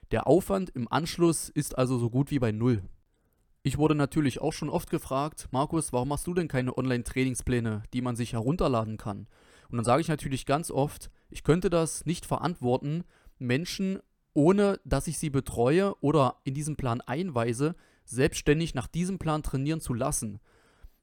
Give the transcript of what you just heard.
Der Aufwand im Anschluss ist also so gut wie bei Null. Ich wurde natürlich auch schon oft gefragt, Markus, warum machst du denn keine Online-Trainingspläne, die man sich herunterladen kann? Und dann sage ich natürlich ganz oft, ich könnte das nicht verantworten, Menschen ohne dass ich sie betreue oder in diesen Plan einweise, selbstständig nach diesem Plan trainieren zu lassen.